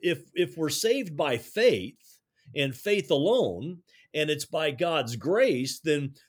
if, if we're saved by faith and faith alone and it's by God's grace, then